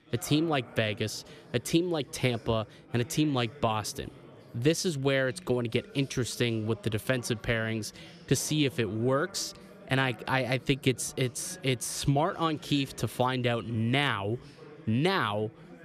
A team like Vegas, a team like Tampa, and a team like Boston. This is where it's going to get interesting with the defensive pairings to see if it works. And I, I, I think it's it's it's smart on Keith to find out now, now.